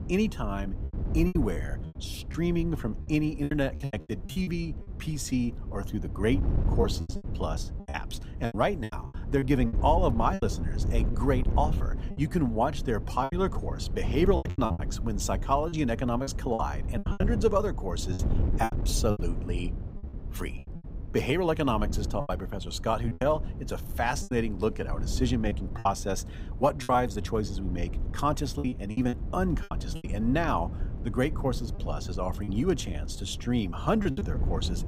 anytime anywhere streaming from any internet connected TV, PC or through the great courses plus apps and right now they're giving all of my listeners a great offer you can watch their popular course behavioral economics when psychology and economics collide and hundreds of other courses absolutely free. behavioral economics is taught by professor scott Hutel. it's a fascinating look at our decision-making process, what drives the choices we make, consciously and even unconsciously. and now, the great courses plus is offering you a chance to stream hundreds of their courses,